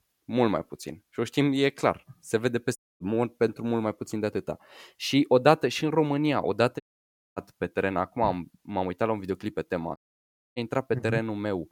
mult mai puțin și o știm, e clar se vede peste tot, mult, pentru mult mai puțin de atâta și odată și în România odată intrat pe teren acum am, m-am uitat la un videoclip pe tema asta ai intrat pe terenul meu